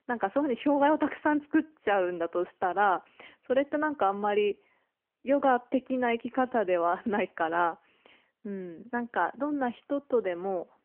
に障害をたくさん作っちゃうんだとしたらそれってなんかあんまりヨガ的な生き方ではないから、うん、なんかどんな人とでも